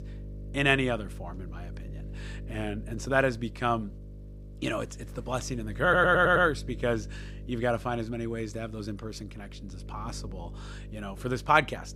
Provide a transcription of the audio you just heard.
in any other form, in my opinion. And and so that has become you know it's it's the blessing and the curse because you've got to find as many ways to have those in person connections as possible you know for this